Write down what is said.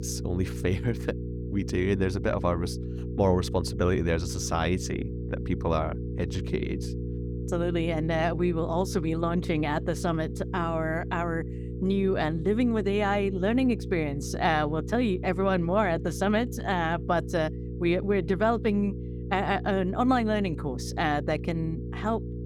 only fair that we do And there's a bit of our moral responsibility there as a society that people are educated absolutely and uh, we will also be launching at the summit our our new and uh, living with ai learning experience uh we'll tell you everyone more at the summit uh but uh, we we're developing a, a, an online learning course uh, that can help